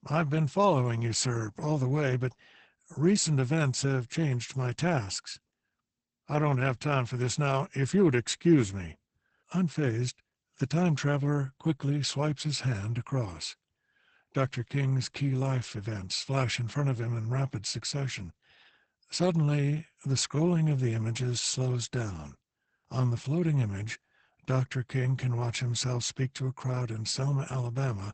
I've been following you, sir, all the way, but recent events have changed my tasks. I don't have time for this now. If you would excuse me. Unfazed, the time traveler quickly swipes his hand across. Dr. King's key life events flash in front of him in rapid succession. Suddenly, the scrolling of the images slows down. On the floating image, Dr. King can watch himself speak to a crowd in Selma, Alabama,